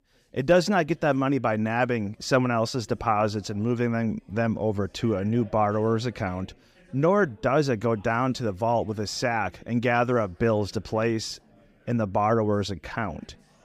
It does not get that money by nabbing someone else's deposits and moving them over to a new borrower's account, nor does it go down to the vault with a sack and gather up bills to place in the borrower's account.